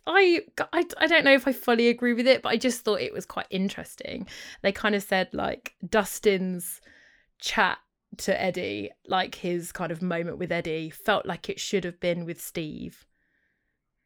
I I I don't know if I fully agree with it, but I just thought it was quite interesting. They kind of said like Dustin's chat to Eddie, like his kind of moment with Eddie felt like it should have been with Steve,